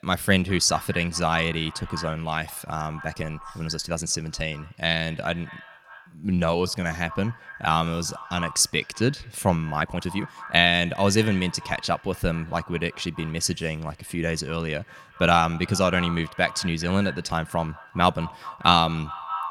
my friend who suffered anxiety took his own life um, back in when was this, 2017. And I didn't know it was going to happen. Um, it was unexpected from my point of view. And I was even meant to catch up with him. Like we'd actually been messaging like a few days earlier. But um, because I'd only moved back to New Zealand at the time from Melbourne, um,